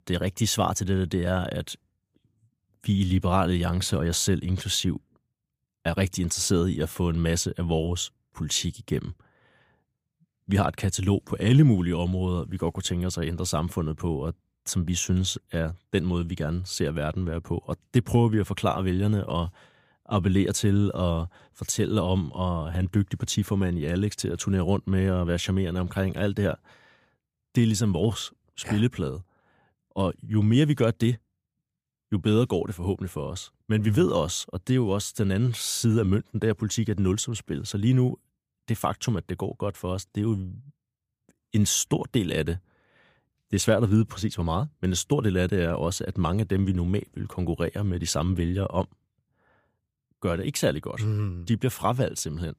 det rigtige svar til det, det er, at vi i Liberale Alliance og jeg selv inklusiv er rigtig interesserede i at få en masse af vores politik igennem. Vi har et katalog på alle mulige områder, vi godt kunne tænke os at ændre samfundet på, og som vi synes er den måde, vi gerne ser verden være på, og det prøver vi at forklare vælgerne, og appellere til at fortælle om at have en dygtig partiformand i Alex til at turnere rundt med og være charmerende omkring alt det her. Det er ligesom vores spilleplade. Ja. Og jo mere vi gør det, jo bedre går det forhåbentlig for os. Men vi ved også, og det er jo også den anden side af mønten, der er politik er et spil. Så lige nu, det faktum, at det går godt for os, det er jo en stor del af det. Det er svært at vide præcis hvor meget, men en stor del af det er også, at mange af dem, vi normalt vil konkurrere med de samme vælgere om, gør det ikke særlig godt. Mm. De bliver fravalgt simpelthen